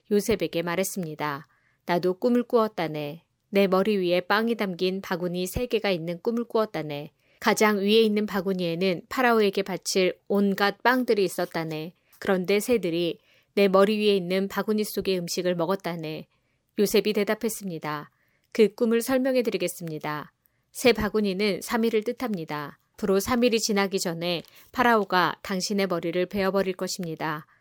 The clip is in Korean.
요셉에게 말했습니다. 나도 꿈을 꾸었다네. 내 머리 위에 빵이 담긴 바구니 세 개가 있는 꿈을 꾸었다네. 가장 위에 있는 바구니에는 파라오에게 바칠 온갖 빵들이 있었다네. 그런데 새들이 내 머리 위에 있는 바구니 속의 음식을 먹었다네. 요셉이 대답했습니다. 그 꿈을 설명해 드리겠습니다. 새 바구니는 3일을 뜻합니다. 부로 3일이 지나기 전에 파라오가 당신의 머리를 베어버릴 것입니다.